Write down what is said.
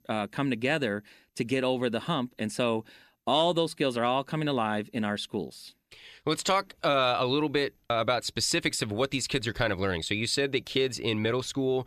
come together to get over the hump and so all those skills are all coming alive in our schools let's talk uh, a little bit about specifics of what these kids are kind of learning so you said that kids in middle school